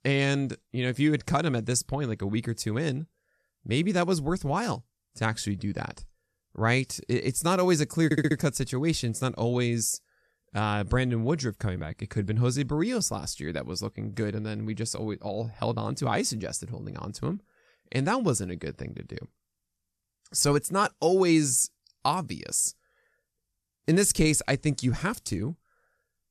And, you know, if you had cut him at this point, like a week or two in, maybe that was worthwhile to actually do that, right? It's not always a clear cut situation. It's not always, uh, Brandon Woodruff coming back. It could have been Jose Barrios last year that was looking good. And then we just always all held on to, I suggested holding on to him. And that wasn't a good thing to do. So it's not always obvious. In this case, I think you have to.